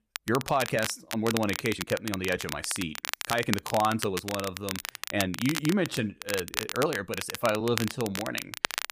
your podcast on more than one occasion kept me on the edge of my seat Kayak and the Kwanzaa was one of them, and you you mentioned uh, earlier, but it's if I live until morning,